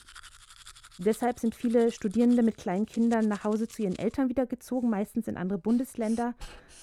deshalb sind viele Studierende mit Kleinkindern nach Hause zu ihren Eltern wiedergezogen, meistens in andere Bundesländer,